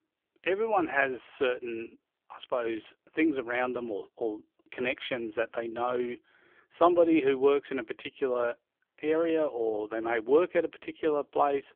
everyone has certain i suppose things around them or, or connections that they know somebody who works in a particular area or they may work at a particular place